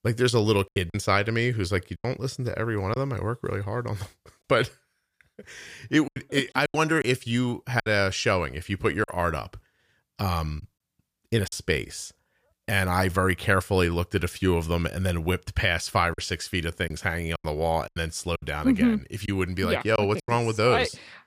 like, there's a little kid inside of me who's like, you don't listen to every one of them. I work really hard on them, but it would it, i wonder if you had a showing if you put your art up um in a space and i very carefully looked at a few of them and then whipped past five or six feet of things hanging on the wall and then slowed down again mm-hmm. if you wouldn't be like yeah, yo I what's wrong with those I,